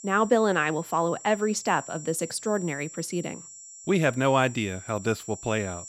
Now, Bill and I will follow every step of this extraordinary proceeding. We have no idea how this will play out,